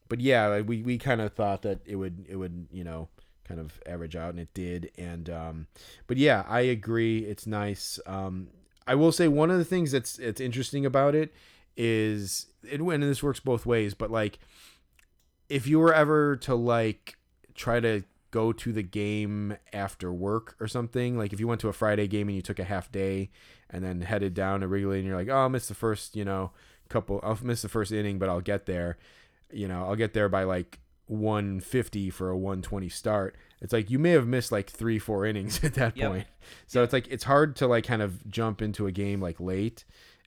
but yeah, we we kind of thought that it would it would, you know, kind of average out and it did. And um, but yeah, I agree. It's nice. Um I will say one of the things that's that's interesting about it is it went and this works both ways, but like if you were ever to like try to Go to the game after work or something. Like, if you went to a Friday game and you took a half day and then headed down to Wrigley and you're like, oh, I'll miss the first, you know, couple, I'll miss the first inning, but I'll get there, you know, I'll get there by like 150 for a 120 start. It's like you may have missed like three, four innings at that yep. point. So yep. it's like, it's hard to like kind of jump into a game like late